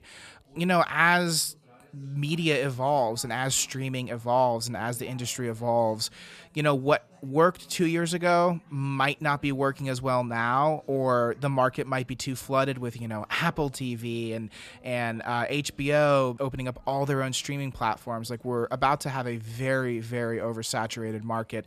You know, as Media evolves, and as streaming evolves, and as the industry evolves, you know what worked two years ago might not be working as well now or the market might be too flooded with you know apple tv and and uh hbo opening up all their own streaming platforms like we're about to have a very very oversaturated market